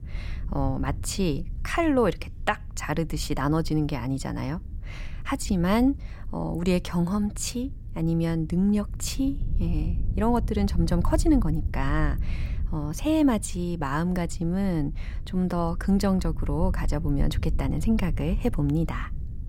어, 마치 칼로 이렇게 딱 자르듯이 나눠지는 게 아니잖아요. 하지만, 어, 우리의 경험치, 아니면 능력치, 예, 이런 것들은 점점 커지는 거니까, 어, 새해맞이 마음가짐은 좀더 긍정적으로 가져보면 좋겠다는 생각을 해봅니다.